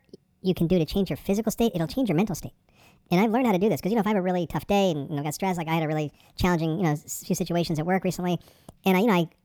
you can do to change your physical state, it'll change your mental state. And I've learned how to do this because you know if I have a really tough day and I've got stress, like I had a really challenging, you know, few situations at work recently and I you know I